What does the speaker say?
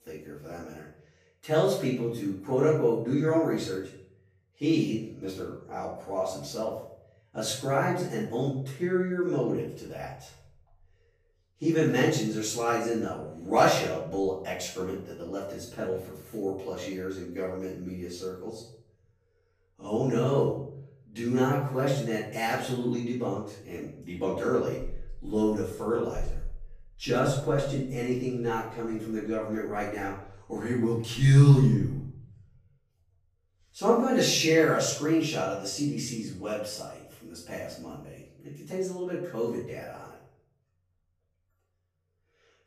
thinker for that matter tells people to quote unquote do your own research he mr al cross himself ascribes an ulterior motive to that he even mentions or slides in the russia bull excrement that the left has peddled for four plus years in government and media circles oh no do not question that absolutely debunked and debunked early Load of fertilizer. Just question anything not coming from the government right now or it will kill you. So, I'm going to share a screenshot of the CDC's website from this past Monday. It contains a little bit of COVID data on it.